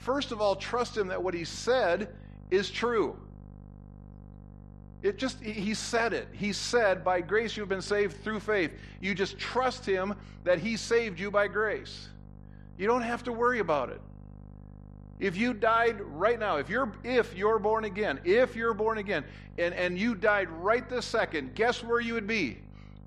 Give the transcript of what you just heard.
first of all trust him that what he said is true. It just he said it. He said by grace you have been saved through faith. You just trust him that he saved you by grace. You don't have to worry about it. If you died right now, if you're if you're born again, if you're born again and and you died right this second, guess where you would be